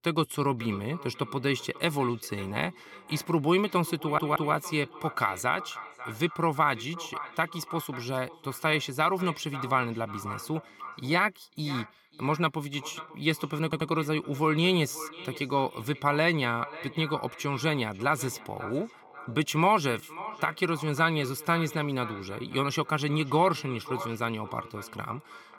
tego, co robimy, też to podejście ewolucyjne i spróbujmy tę sytuację pokazać wyprowadzić w taki sposób, że to staje się zarówno przewidywalne dla biznesu, jak i można powiedzieć, jest to pewnego rodzaju uwolnienie z takiego wypalenia, bytniego obciążenia dla zespołu. Być może takie rozwiązanie zostanie z nami na dłużej i ono się okaże nie gorsze niż rozwiązanie oparte o Scrum.